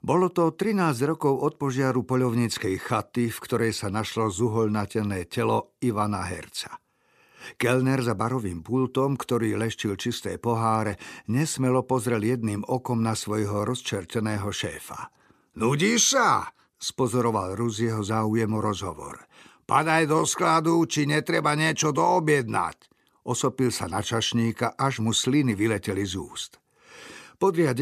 Bolo to 13 rokov od požiaru polovníckej chaty, v ktorej sa našlo zuholnatené telo Ivana Herca. Kelner za barovým pultom, ktorý leščil čisté poháre, nesmelo pozrel jedným okom na svojho rozčerteného šéfa. Nudíš sa? spozoroval Rus jeho záujem rozhovor. Padaj do skladu, či netreba niečo doobjednať. Osopil sa na čašníka, až mu sliny vyleteli z úst.